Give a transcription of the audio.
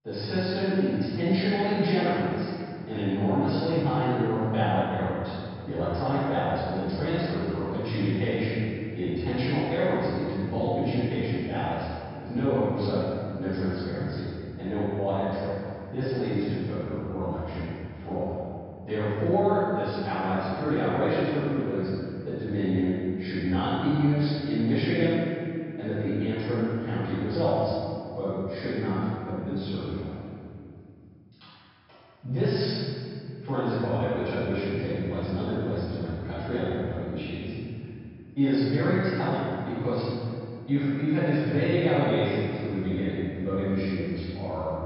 The system intentionally generates an enormously high number of ballot errors. The electronic ballots are then transferred for adjudication. The intentional errors lead to bulk adjudication of ballots with no oversight, no transparency, and no audit trail. This leads to voter or election fraud. Therefore, this Allied Security Operations Group concludes that Dominion should not be used in Michigan and that the Antrim County results, quote, should not have been certified. This forensic audit, which I wish had taken place in other places around the country on other voting machines, is very telling because you've, you've had these vague allegations from the beginning that the voting machines are,